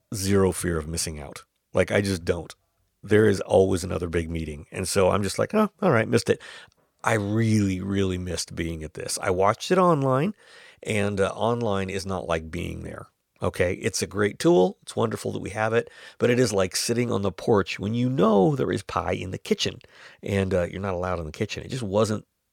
zero fear of missing out. Like, I just don't. There is always another big meeting. And so I'm just like, oh, all right, missed it. I really, really missed being at this. I watched it online, and uh, online is not like being there. Okay, it's a great tool. It's wonderful that we have it, but it is like sitting on the porch when you know there is pie in the kitchen and uh, you're not allowed in the kitchen. It just wasn't